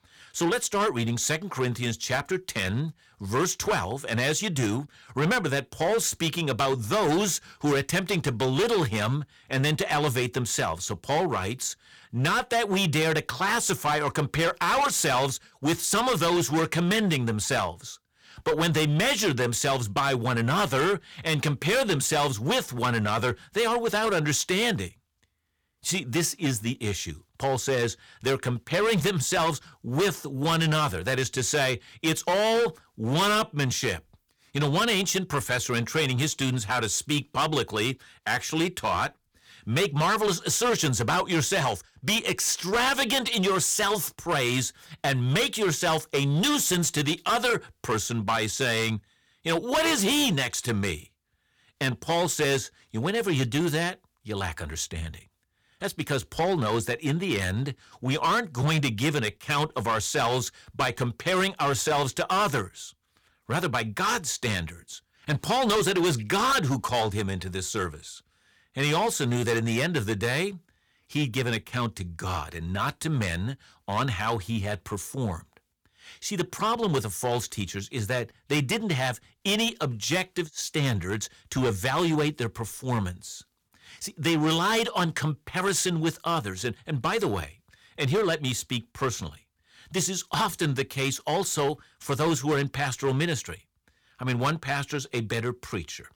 So let's start reading 2 Corinthians chapter 10 verse 12 and as you do remember that Paul's speaking about those who are attempting to belittle him and then to elevate themselves so Paul writes not that we dare to classify or compare ourselves with some of those who are commending themselves but when they measure themselves by one another and compare themselves with one another they are without understanding See, this is the issue. Paul says they're comparing themselves with one another. That is to say, it's all one upmanship. You know, one ancient professor, in training his students how to speak publicly, actually taught make marvelous assertions about yourself, be extravagant in your self praise, and make yourself a nuisance to the other person by saying, you know, what is he next to me? And Paul says, you know, whenever you do that, you lack understanding. That's because Paul knows that in the end, we aren't going to give an account of ourselves by comparing ourselves to others, rather by God's standards. And Paul knows that it was God who called him into this service. And he also knew that in the end of the day, he'd give an account to God and not to men on how he had performed. See, the problem with the false teachers is that they didn't have any objective standards to evaluate their performance. See, they relied on comparison with others. And, and by the way, and here let me speak personally this is often the case also for those who are in pastoral ministry. I mean, one pastor's a better preacher,